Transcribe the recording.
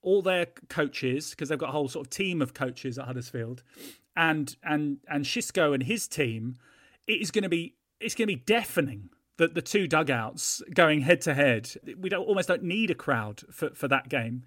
all their coaches because they 've got a whole sort of team of coaches at Huddersfield and and and Shisko and his team, it is gonna be it's going to be deafening that the two dugouts going head to head. We don't almost don't need a crowd for, for that game,